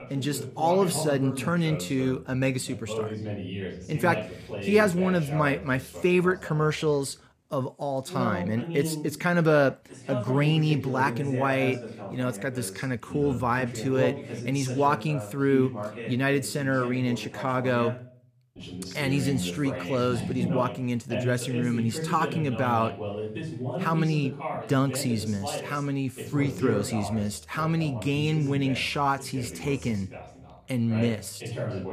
and just all of a sudden turn into a mega superstar. In fact, he has one of my my favorite commercials of all time and it's it's kind of a a grainy black and white you know, it's got this kind of cool vibe to it. And he's walking through United Center Arena in Chicago and he's in street clothes, but he's walking into the dressing room and he's talking about how many dunks he's missed, how many free throws he's missed, how many game winning shots he's taken and missed,